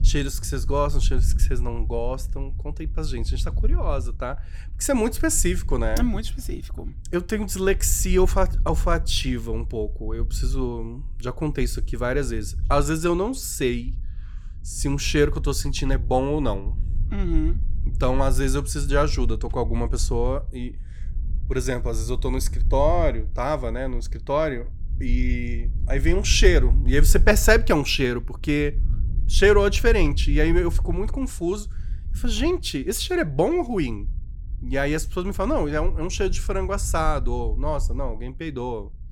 Cheiros que vocês gostam, cheiros que vocês não gostam. Conta aí pra gente, a gente tá curiosa, tá? Porque isso é muito específico, né? É muito específico. Eu tenho dislexia alfa- olfativa um pouco. Eu preciso. Já contei isso aqui várias vezes. Às vezes eu não sei se um cheiro que eu tô sentindo é bom ou não. Uhum. Então, às vezes eu preciso de ajuda. Eu tô com alguma pessoa e. Por exemplo, às vezes eu tô no escritório, tava, né, no escritório, e aí vem um cheiro. E aí você percebe que é um cheiro, porque cheiro diferente e aí eu fico muito confuso e eu falo gente, esse cheiro é bom ou ruim? E aí as pessoas me falam: "Não, é um, é um cheiro de frango assado." Ou: "Nossa, não, alguém peidou."